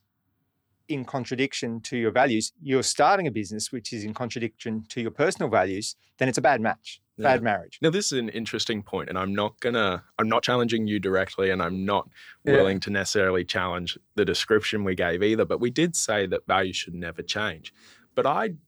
in contradiction to your values, you're starting a business which is in contradiction to your personal values, then it's a bad match. Yeah. bad marriage now this is an interesting point and i'm not going to i'm not challenging you directly and i'm not willing yeah. to necessarily challenge the description we gave either but we did say that values should never change but i